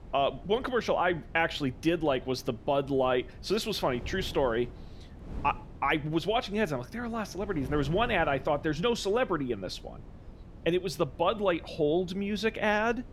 one commercial I actually did like was the Bud Light. So this was funny, true story. I, I was watching the ads, I'm like, there are a lot of celebrities. And there was one ad I thought there's no celebrity in this one. And it was the Bud Light Hold music ad.